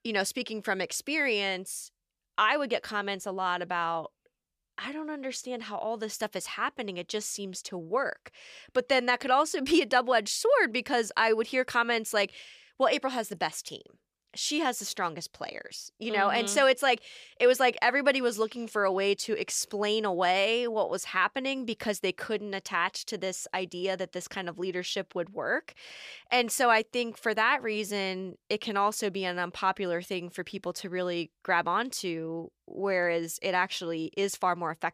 you know, speaking from experience, I would get comments a lot about, I don't understand how all this stuff is happening. It just seems to work. But then that could also be a double edged sword because I would hear comments like, well, April has the best team. She has the strongest players, you know? Mm-hmm. And so it's like, it was like everybody was looking for a way to explain away what was happening because they couldn't attach to this idea that this kind of leadership would work. And so I think for that reason, it can also be an unpopular thing for people to really grab onto whereas it actually is far more